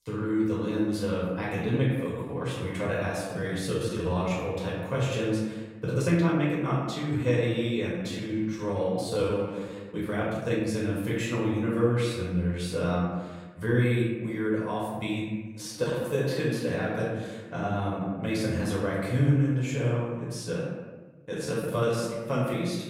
through the lens of academic folklore so we try to ask very sociological type questions but at the same time make it not too heady and too droll so we've wrapped things in a fictional universe and there's um, very weird offbeat stuff that tends to happen um, mason has a raccoon in the show it's uh, it's a fun, fun feast